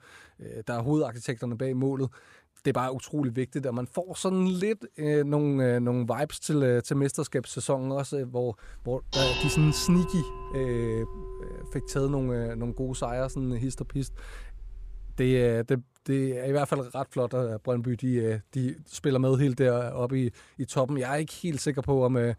øh, der er hovedarkitekterne bag målet det er bare utrolig vigtigt at man får sådan lidt øh, nogle øh, nogle vibes til øh, til mesterskabssæsonen også øh, hvor hvor der sådan sneaky øh, øh, fik taget nogle øh, nogle gode sejre sådan hist og pist. Det, øh, det det er i hvert fald ret flot at Brøndby de øh, de spiller med helt deroppe i i toppen. Jeg er ikke helt sikker på om øh,